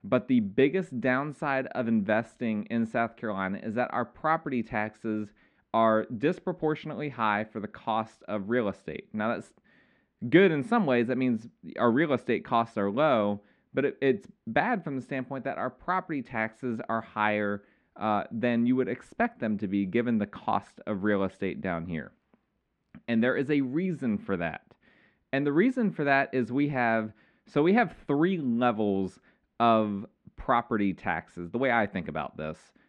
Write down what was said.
but the biggest downside of investing in South Carolina is that our property taxes are disproportionately high for the cost of real estate. Now, that's good in some ways, that means our real estate costs are low but it's bad from the standpoint that our property taxes are higher uh, than you would expect them to be given the cost of real estate down here and there is a reason for that and the reason for that is we have so we have three levels of property taxes the way i think about this